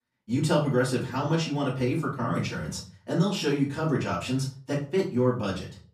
You tell Progressive how much you want to pay for car insurance, and they'll show you coverage options that fit your budget.